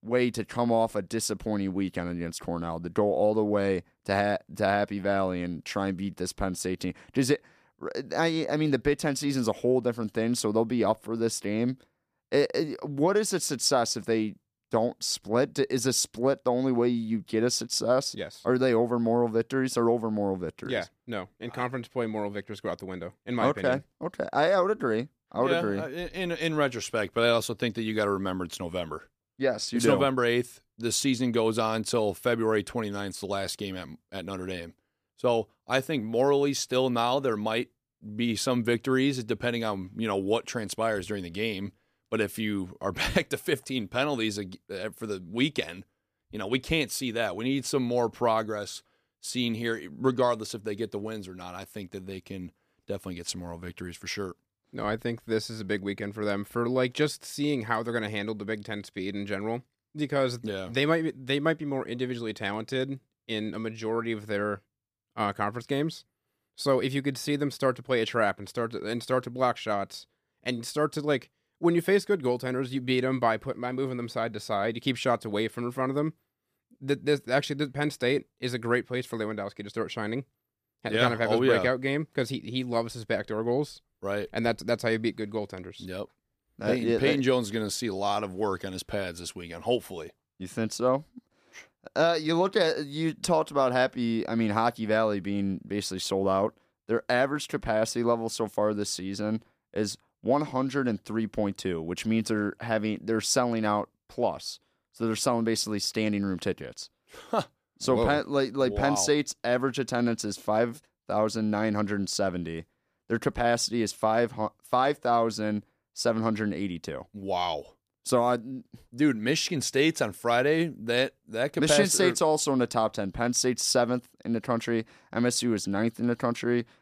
Way to come off a disappointing weekend against Cornell to go all the way to ha- to Happy Valley and try and beat this Penn State team. Does it? I, I mean the Big Ten season is a whole different thing, so they'll be up for this game. It, it, what is a success if they don't split? Is a split the only way you get a success? Yes. Are they over moral victories or over moral victories? Yeah. No. In conference play, moral victories go out the window. In my okay. opinion. Okay. Okay. I, I would agree. I would yeah, agree. Uh, in in retrospect, but I also think that you got to remember it's November yes you it's do. november 8th the season goes on till february 29th the last game at, at notre dame so i think morally still now there might be some victories depending on you know what transpires during the game but if you are back to 15 penalties for the weekend you know we can't see that we need some more progress seen here regardless if they get the wins or not i think that they can definitely get some moral victories for sure no, I think this is a big weekend for them, for like just seeing how they're going to handle the Big Ten speed in general, because yeah. they might be, they might be more individually talented in a majority of their uh, conference games. So if you could see them start to play a trap and start to, and start to block shots and start to like when you face good goaltenders, you beat them by putting by moving them side to side, you keep shots away from in front of them. this the, actually, the Penn State is a great place for Lewandowski to start shining, and yeah, kind of have oh, his breakout yeah. game because he, he loves his backdoor goals. Right, and that's that's how you beat good goaltenders. Yep, Payne Jones is going to see a lot of work on his pads this weekend. Hopefully, you think so? Uh, you look at you talked about happy. I mean, Hockey Valley being basically sold out. Their average capacity level so far this season is one hundred and three point two, which means they're having they're selling out plus. So they're selling basically standing room tickets. so Penn, like like wow. Penn State's average attendance is five thousand nine hundred seventy. Their capacity is five five thousand seven hundred eighty two. Wow! So, I, dude, Michigan State's on Friday. That that capacity. Michigan State's also in the top ten. Penn State's seventh in the country. MSU is ninth in the country.